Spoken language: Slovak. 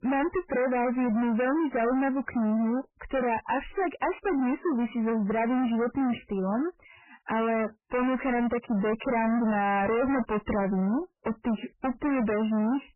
Mám tu pre vás jednu veľmi zaujímavú knihu, ktorá avšak až tak nesúvisí so zdravým životným štýlom, ale ponúka nám taký background na rôzne potraviny, od tých úplne bežných